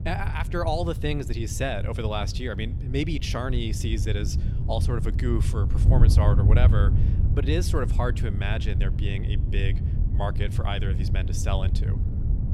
After all the things that he's said over the last year, I mean, maybe Charney sees it as all sort of a goof or performance art or whatever, but it is sort of hard to imagine there being a big market for either of these men to sell into.